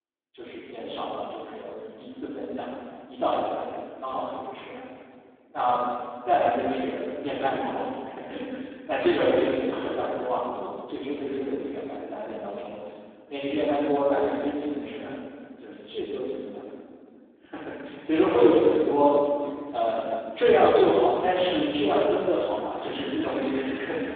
，就是减少到，就是说你一次分享一到两个人刚好可以吃完。那再来就是电饭锅，但这个被吐槽比较多啊。嗯。最初推出的这个白色家电当中，那个电饭锅大概可以几个人吃呢？就是最多最多两个人。其实会有很多，呃。这样就好，但是这样真的好吗？就是这种